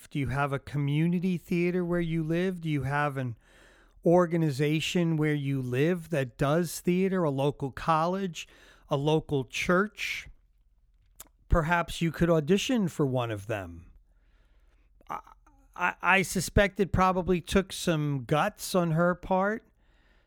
Do you have a community theater where you live? Do you have an organization where you live that does theater, a local college, a local church? Perhaps you could audition for one of them. I suspect it probably took some guts on her part